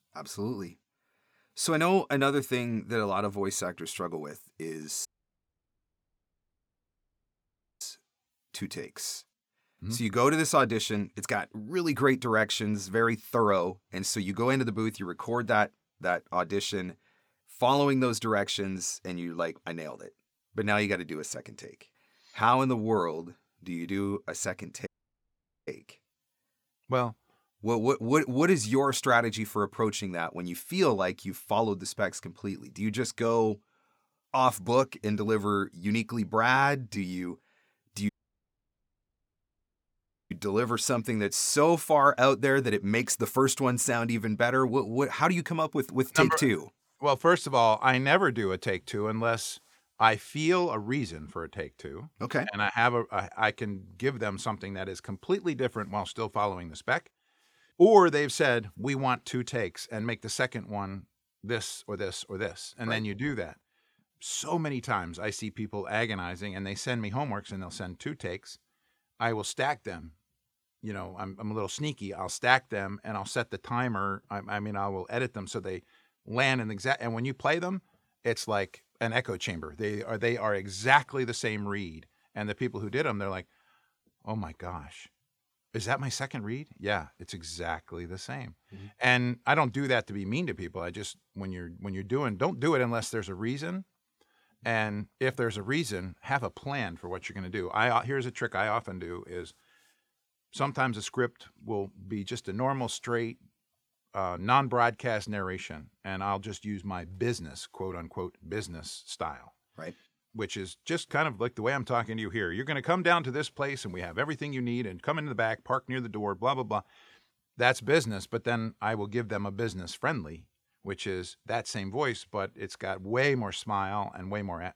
Absolutely. So I know another thing that a lot of voice actors struggle with is two takes so you go to this audition it's got really great directions very thorough and so you go into the booth you record that that audition following those directions and you like i nailed it but now you got to do a second take how in the world do you do a second take well what, what what what is your strategy for approaching that when you feel like you've followed the specs completely do you just go off book and deliver uniquely brad do you do you deliver something that's so far out there that it makes the first one sound even better? What, what, how do you come up with with take Number, two? Well, first of all, I never do a take two unless I feel a reason for a take two. Okay. And I have a, I, I can give them something that is completely different while still following the spec, or they've said we want two takes and make the second one this or this or this, and right. then you do that. So many times I see people agonizing and they send me homeworks and they'll send two takes. I will stack them, you know, I'm, I'm a little sneaky. I'll stack them and I'll set the timer. I, I mean, I will edit them so they land in the exact, and when you play them, it's like an echo chamber. They are, they are exactly the same read. And the people who did them, they're like, oh my gosh, is that my second read? Yeah, it's exactly the same. Mm-hmm. And I don't do that to be mean to people. I just, when you're, when you're doing, don't do it unless there's a reason and if there's a reason have a plan for what you're going to do i here's a trick i often do is sometimes a script will be just a normal straight uh, non-broadcast narration and i'll just use my business quote unquote business style right which is just kind of like the way i'm talking to you here you're going to come down to this place and we have everything you need and come into the back park near the door blah blah blah that's business but then i will give them a business friendly which is that same voice, but it's got way more smile and way more